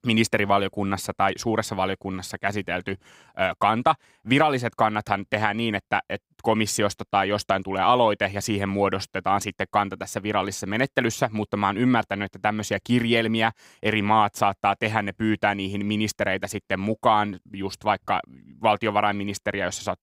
ministerivaliokunnassa tai suuressa valiokunnassa käsitelty ö, kanta. Viralliset kannathan tehdään niin, että et komissiosta tai jostain tulee aloite, ja siihen muodostetaan sitten kanta tässä virallisessa menettelyssä, mutta mä oon ymmärtänyt, että tämmöisiä kirjelmiä eri maat saattaa tehdä, ne pyytää niihin ministereitä sitten mukaan, just vaikka valtiovarainministeriä, jossa